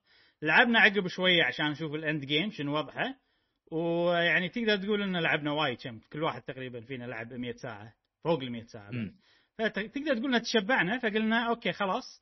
لعبنا عقب شويه عشان نشوف الاند جيم شنو واضحة ويعني تقدر تقول ان لعبنا وايد كم كل واحد تقريبا فينا لعب 100 ساعه فوق ال 100 ساعه تقدر تقول لنا تشبعنا فقلنا اوكي خلاص